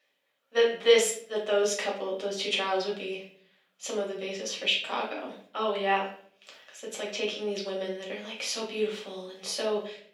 that this that those couple those two trials would be some of the basis for Chicago. Oh yeah. Cuz it's like taking these women that are like so beautiful and so